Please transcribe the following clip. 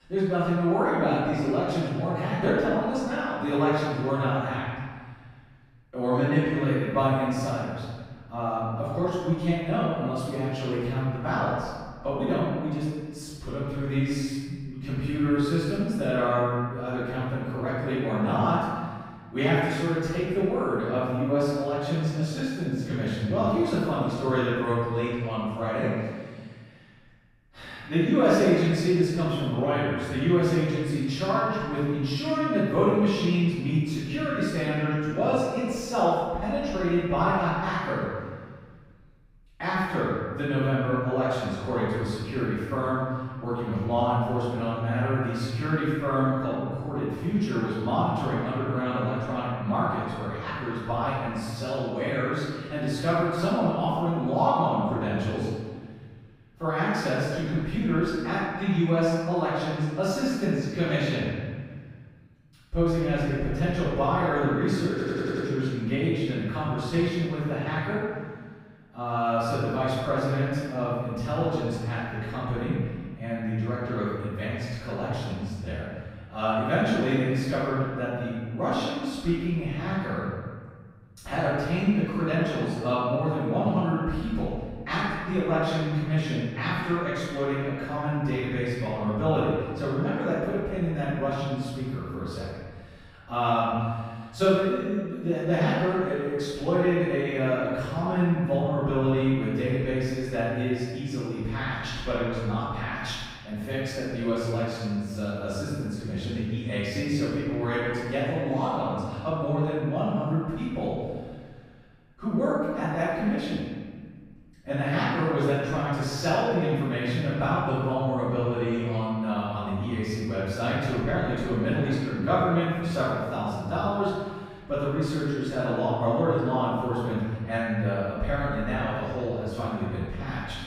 there's nothing to worry about. These elections weren't hacked. They're telling us now the elections were not hacked or manipulated by insiders. Um, of course, we can't know unless we actually count the ballots, but we don't. We just put them through these computer systems that are either count them correctly or not. We have to sort of take the word of the U.S. Elections Assistance Commission. Well, here's a funny story that broke late on Friday. The U.S. agency, this comes from Reuters, the U.S. agency charged with ensuring that voting machines meet security standards was itself penetrated by a hacker after the November elections, according to a security firm working with law enforcement on the matter. The security firm called Recorded Future was monitoring underground electronic markets where hackers buy and sell wares and discovered someone offering logon credentials. For access to computers at the U.S. Elections Assistance Commission. Posing as a potential buyer, the researchers engaged in a conversation with the hacker, uh, said the vice president of intelligence at the company and the director of advanced collections there. Uh, eventually, they discovered that the Russian speaking hacker had obtained the credentials of more than 100 people. At the election commission, after exploiting a common database vulnerability. So remember that. Put a pin in that Russian speaker for a second. Um, so the the, the hacker a, exploited a a common vulnerability with databases that is easily patched, but it was not patched and fixed at the U.S. Elections Assistance Commission, the EAC. So people were able to get the logons of more than 100 people who work at that commission. And the hacker was then trying to sell the information about the vulnerability on, uh, on the EAC website to apparently to a Middle Eastern government for several thousand dollars. But the researchers had a law, alerted law enforcement, and uh, apparently now the hole has finally been patched.